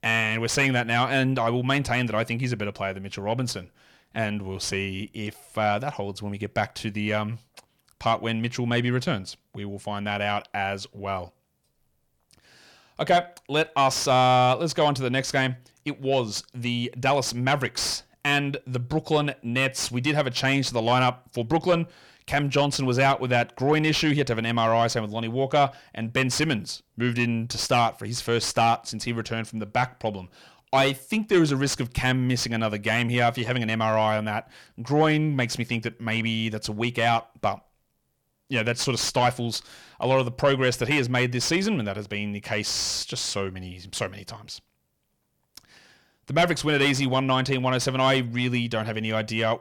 and we're seeing that now and i will maintain that i think he's a better player than mitchell robinson and we'll see if uh, that holds when we get back to the um, part when mitchell maybe returns we will find that out as well okay let us uh let's go on to the next game it was the dallas mavericks and the Brooklyn Nets. We did have a change to the lineup for Brooklyn. Cam Johnson was out with that groin issue. He had to have an MRI, same with Lonnie Walker. And Ben Simmons moved in to start for his first start since he returned from the back problem. I think there is a risk of Cam missing another game here. If you're having an MRI on that, groin makes me think that maybe that's a week out. But you know, that sort of stifles a lot of the progress that he has made this season, and that has been the case just so many so many times. The Mavericks win it easy, 119, 107. I really don't have any idea